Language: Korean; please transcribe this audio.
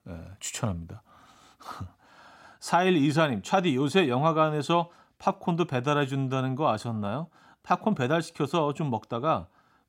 추천합니다. 4.1 이사님, 차디 요새 영화관에서 팝콘도 배달해준다는 거 아셨나요? 팝콘 배달시켜서 좀 먹다가,